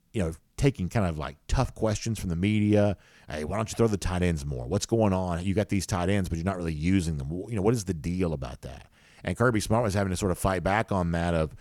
you know, taking kind of like tough questions from the media. Hey, why don't you throw the tight ends more? What's going on? You got these tight ends, but you're not really using them. You know, what is the deal about that? And Kirby Smart was having to sort of fight back on that of